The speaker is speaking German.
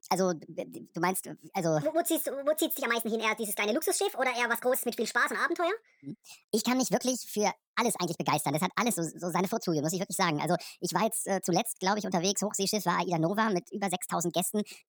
also, du meinst, also. Wo, wo, wo zieht es dich am meisten hin? Eher dieses kleine Luxusschiff oder eher was Großes mit viel Spaß und Abenteuer? Ich kann mich wirklich für. Alles eigentlich begeistern. Das hat alles so, so seine Vorzüge, muss ich wirklich sagen. Also ich war jetzt äh, zuletzt, glaube ich, unterwegs. Hochseeschiff war Aida Nova mit über 6000 Gästen.